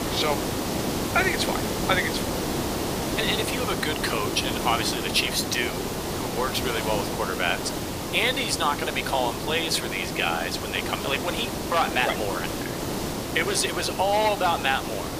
So, I think it's fine. I think it's fine. And, and if you have a good coach, and obviously the Chiefs do, who works really well with quarterbacks. Andy's not going to be calling plays for these guys when they come. Like when he brought Matt right. Moore in there. It was, it was all about Matt Moore.